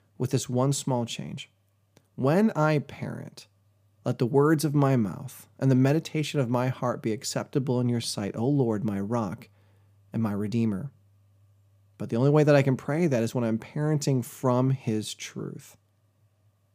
with this one small change. When I parent, let the words of my mouth and the meditation of my heart be acceptable in your sight, O Lord, my rock and my redeemer. But the only way that I can pray that is when I'm parenting from his truth.